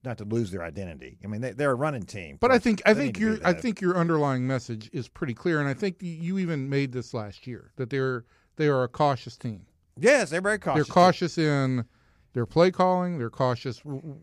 not to lose their identity. I mean they they're a running team. But course. I think they I think you I think your underlying message is pretty clear. And I think you even made this last year that they're they are a cautious team. Yes, they're very cautious. They're cautious they're. in. Their play calling, they're cautious,